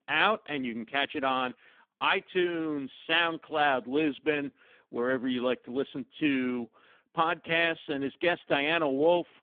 out and you can catch it on iTunes, SoundCloud, Lisbon, wherever you like to listen to podcasts and his guest diana wolf